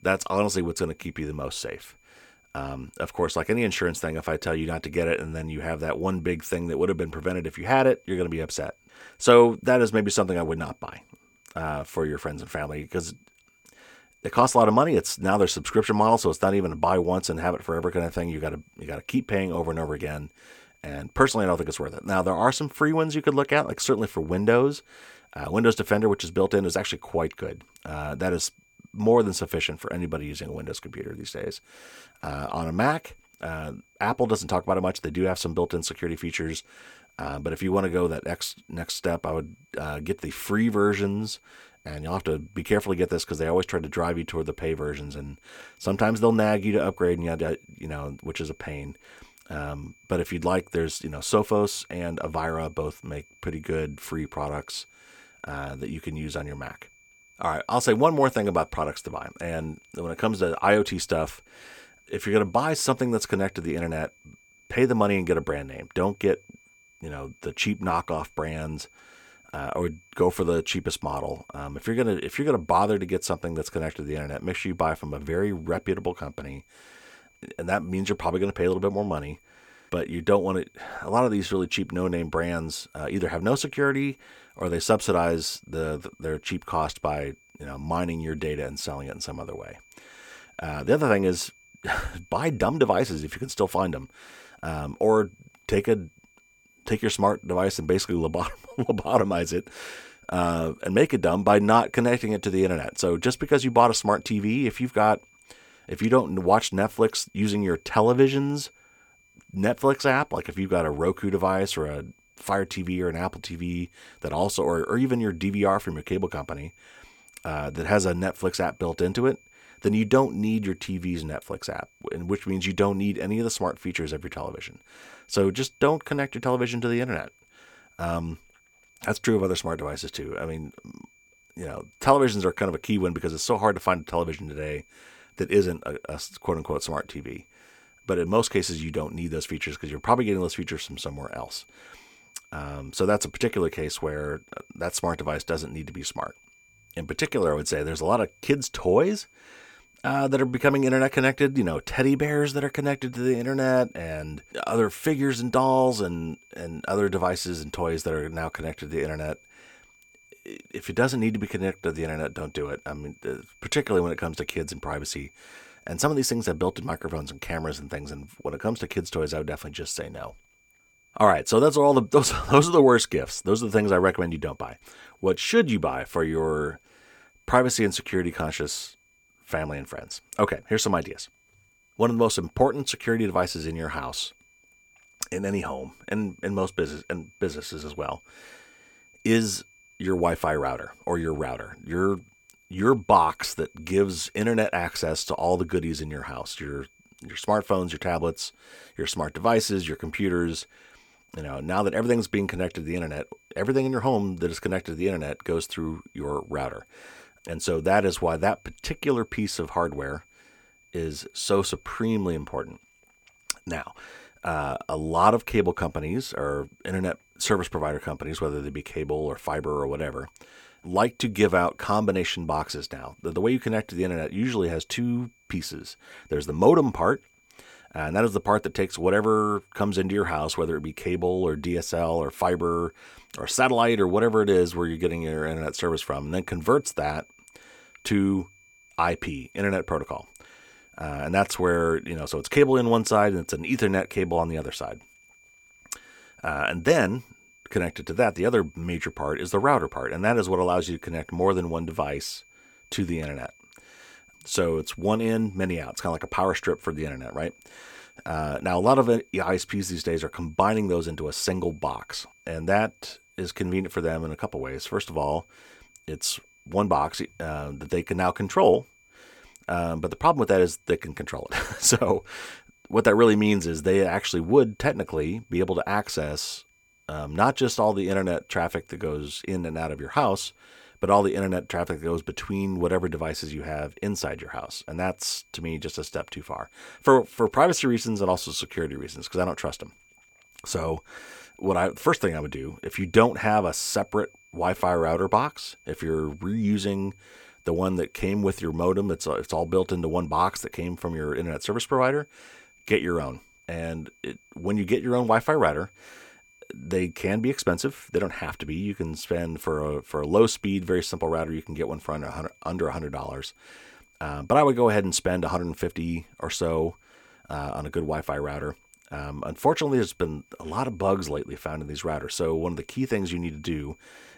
that's honestly what's going to keep you the most safe. Um, of course, like any insurance thing, if I tell you not to get it, and then you have that one big thing that would have been prevented if you had it, you're going to be upset. So that is maybe something I would not buy uh, for your friends and family because it costs a lot of money. It's now their subscription model, so it's not even a buy once and have it forever kind of thing. You got to you got to keep paying over and over again. And personally, I don't think it's worth it. Now there are some free ones you could look at, like certainly for Windows. Uh, Windows Defender, which is built in, is actually quite good. Uh, that is more than sufficient for anybody using a Windows computer these days. Uh, on a Mac, uh, Apple doesn't talk about it much. They do have some built in security features. Uh, but if you want to go that ex- next step, I would uh, get the free versions. And you'll have to be careful to get this because they always try to drive you toward the pay versions. And sometimes they'll nag you to upgrade, and you, have to, you know, which is a pain. Um, but if you'd like, there's you know, Sophos and Avira both make pretty good free products. Uh, that you can use on your Mac. All right, I'll say one more thing about products to buy. And when it comes to IoT stuff, if you're going to buy something that's connected to the internet, pay the money and get a brand name. Don't get you know the cheap knockoff brands, uh, or go for the cheapest model. Um, if you're gonna if you're gonna bother to get something that's connected to the internet, make sure you buy from a very reputable company. And that means you're probably going to pay a little bit more money. But you don't want it. A lot of these really cheap no-name brands uh, either have no security, or they subsidize the, the their cheap cost by you know mining your data and selling it in some other way. Uh, the other thing is, buy dumb devices if you can still find them, um, or take a take your smart device and basically lobotomize it uh, and make it dumb by not connecting it to the internet. So just because you bought a smart TV, if you've got if you don't watch Netflix using your televisions netflix app like if you've got a roku device or a fire tv or an apple tv that also or or even your dvr from your cable company uh, that has a netflix app built into it then you don't need your tv's netflix app and which means you don't need any of the smart features of your television so just don't connect your television to the internet um, that's true of other smart devices too i mean you know televisions are kind of a key one because it's so hard to find a television today that isn't a, a quote-unquote smart tv but in most cases, you don't need those features because you're probably getting those features from somewhere else. Um, so that's a particular case where that smart device doesn't need to be smart. In particular, I would say there's a lot of kids' toys uh, that are becoming internet connected. You know, teddy bears that are connected to the internet, and other figures and dolls, and and other devices and toys that are now connected to the internet. If it doesn't need to be connected to the internet, don't do it. I mean, particularly when it comes to kids and privacy. And some of these things have built-in microphones and cameras and things and when it comes to kids toys I'd definitely just say no. All right, so that's all the those those are the worst gifts. Those are the things I recommend you don't buy. What should you buy for your privacy and security conscious family and friends? Okay, here's some ideas. One of the most important security devices in your house in any home and in most businesses and businesses as well is your Wi-Fi router or your router. Your your box that gives internet access to all the goodies in your house your your smartphones your tablets your smart devices your computers you know now that everything's being connected to the internet everything in your home that is connected to the internet goes through your router and so that is why that particular piece of hardware is so supremely important now uh, a lot of cable companies or internet service provider companies whether they be cable or fiber or whatever like to give out combination boxes now. The, the way you connect to the internet usually has two pieces. There's the modem part, and that is the part that takes whatever comes into your house, whether it be cable or DSL or fiber or satellite or whatever it is where you're getting your internet service from, and then converts that to IP, Internet Protocol. Uh, and that's where, you know, so it's cable in one side and it's an Ethernet cable on the other side. Uh, and then Connected to that. The other major part is the router part, and that is what allows you to connect more than one device to the internet. So it's one in, many out. It's kind of like a power strip for the internet, right? Uh, now, a lot of ISPs these days are combining those into a single box, and that is convenient for them in a couple ways. First of all, it's one box uh, that they can now control, um, but the problem with that is they can control it. so what that really means is they actually would technically be able to access. Um, not just all the internet traffic that goes in and out of your house, but all the internet traffic that goes between whatever devices you have inside your house, and that's to me just a step too far for for privacy reasons and also security reasons because I don't trust them. So, what I first thing I would do if you don't have a separate Wi-Fi router box, if you're reusing the one that came with your modem, it's all, it's all built into one box that came from your internet service provider, get your own. And it, when you get your own Wi-Fi router they can be expensive they don't have to be you can spend for a for a low speed very simple router you can get one for under a hundred dollars uh, but i would go ahead and spend 150 or so uh, on a good wi-fi router um, unfortunately there's been a lot of bugs lately found in these routers so one of the key things you need to do